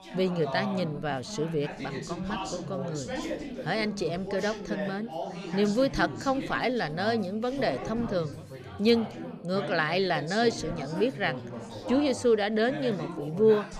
vì người ta nhìn vào sự việc bằng con mắt của con người hỡi anh chị em cơ đốc thân mến niềm vui thật không phải là nơi những vấn đề thông thường nhưng ngược lại là nơi sự nhận biết rằng Chúa Giêsu đã đến như một vị vua